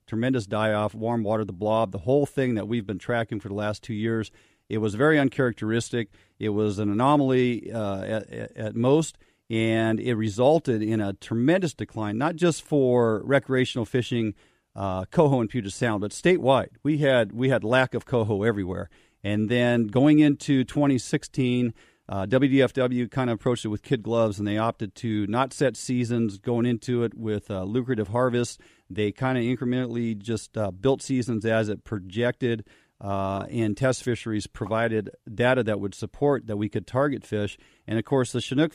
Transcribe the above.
tremendous die off, warm water, the blob, the whole thing that we've been tracking for the last two years. It was very uncharacteristic. It was an anomaly uh, at, at most, and it resulted in a tremendous decline, not just for recreational fishing, uh, coho in Puget Sound, but statewide. We had, we had lack of coho everywhere. And then going into 2016, uh, WDFW kind of approached it with kid gloves, and they opted to not set seasons going into it with a lucrative harvest. They kind of incrementally just uh, built seasons as it projected. Uh, and test fisheries provided data that would support that we could target fish. And of course, the Chinook